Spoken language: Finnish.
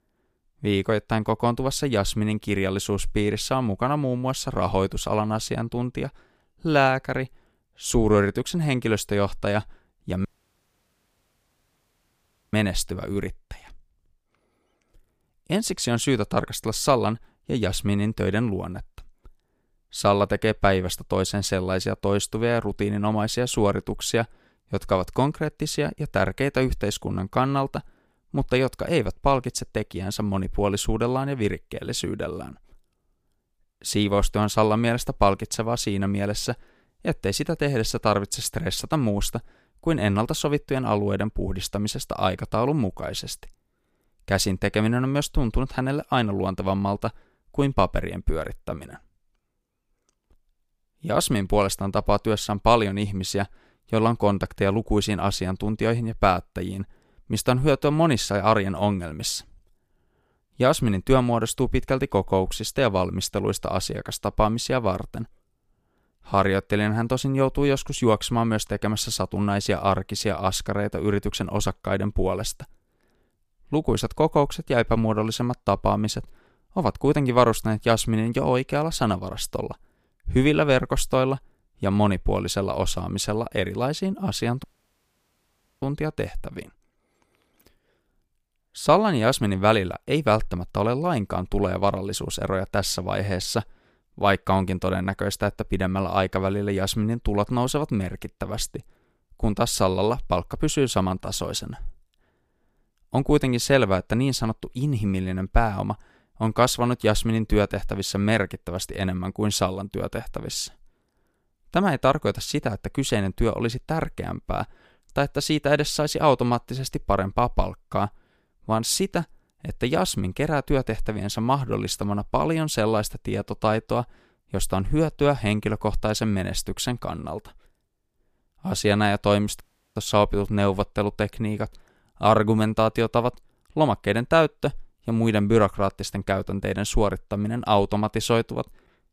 Viikoittain kokoontuvassa Jasminin kirjallisuuspiirissä on mukana muun muassa rahoitusalan asiantuntija, lääkäri, suuryrityksen henkilöstöjohtaja ja menestyvä yrittäjä. Ensiksi on syytä tarkastella Sallan ja Jasminin töiden luonnetta. Salla tekee päivästä toiseen sellaisia toistuvia ja rutiininomaisia suorituksia, jotka ovat konkreettisia ja tärkeitä yhteiskunnan kannalta, mutta jotka eivät palkitse tekijänsä monipuolisuudellaan ja virikkeellisyydellään. Siivoustyö on Sallan mielestä palkitsevaa siinä mielessä, ettei sitä tehdessä tarvitse stressata muusta kuin ennalta sovittujen alueiden puhdistamisesta aikataulun mukaisesti. Käsin tekeminen on myös tuntunut hänelle aina luontavammalta kuin paperien pyörittäminen. Jasmin puolestaan tapaa työssään paljon ihmisiä, joilla on kontakteja lukuisiin asiantuntijoihin ja päättäjiin, mistä on hyötyä monissa arjen ongelmissa. Jasminin työ muodostuu pitkälti kokouksista ja valmisteluista asiakastapaamisia varten. Harjoittelijan hän tosin joutuu joskus juoksemaan myös tekemässä satunnaisia arkisia askareita yrityksen osakkaiden puolesta. Lukuisat kokoukset ja epämuodollisemmat tapaamiset ovat kuitenkin varustaneet Jasminin jo oikealla sanavarastolla – hyvillä verkostoilla ja monipuolisella osaamisella erilaisiin asiantuntijatehtäviin. Sallan ja Jasminin välillä ei välttämättä ole lainkaan tulee varallisuuseroja tässä vaiheessa, vaikka onkin todennäköistä, että pidemmällä aikavälillä Jasminin tulot nousevat merkittävästi, kun taas Sallalla palkka pysyy samantasoisena. On kuitenkin selvää, että niin sanottu inhimillinen pääoma on kasvanut Jasminin työtehtävissä merkittävästi enemmän kuin Sallan työtehtävissä. Tämä ei tarkoita sitä, että kyseinen työ olisi tärkeämpää tai että siitä edes saisi automaattisesti parempaa palkkaa, vaan sitä, että jasmin kerää työtehtäviensä mahdollistamana paljon sellaista tietotaitoa, josta on hyötyä henkilökohtaisen menestyksen kannalta. Asianajatoimistossa opitut neuvottelutekniikat, argumentaatiotavat, lomakkeiden täyttö ja muiden byrokraattisten käytänteiden suorittaminen automatisoituvat